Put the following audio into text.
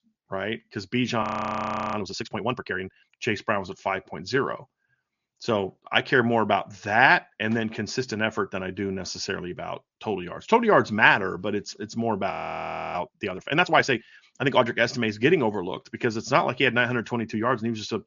Right. Because Bijan was a 6.1 per carry and Chase Brown was a 5.0. So I care more about that and then consistent effort than I do necessarily about total yards. Total yards matter, but it's it's more about the other. F- and that's why I say I think Audrey Estimate is getting overlooked because it's not like he had 922 yards and he was just a